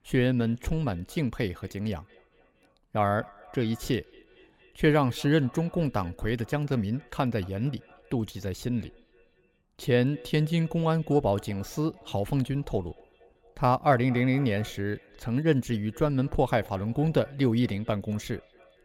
学员们充满敬佩和敬仰。然而，这一切却让时任中共党魁的江泽民看在眼里，妒忌在心里。前天津公安国宝警司郝凤军透露，他2000年时曾任职于专门迫害法轮功的610办公室。